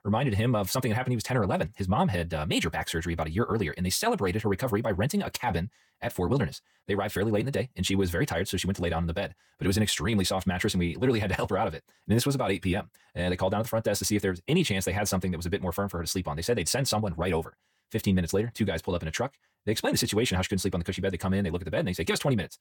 reminded him of something that happened he was 10 or 11. His mom had uh, major back surgery about a year earlier and they celebrated her recovery by renting a cabin at Fort Wilderness. They arrived fairly late in the day and she was very tired so she went to lay down in the bed. but it was an extremely soft mattress and we literally had to help her out of it and this was about 8 p.m. And they called down at the front desk to see if there was any chance they had something that was a bit more firm for her to sleep on. They said they'd send someone right over. 15 minutes later, two guys pulled up in a truck. They explained the situation, how she couldn't sleep on the cushy bed. They come in, they look at the bed, and they say, Give us 20 minutes.